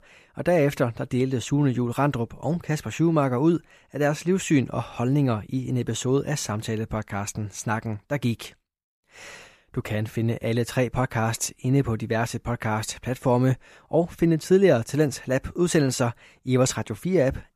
og derefter der delte Sune Jul Randrup og Kasper Schumacher ud af deres livssyn og holdninger i en episode af samtalepodcasten Snakken, der gik. Du kan finde alle tre podcasts inde på diverse podcast-platforme og finde tidligere Talents Lab udsendelser i vores Radio 4-app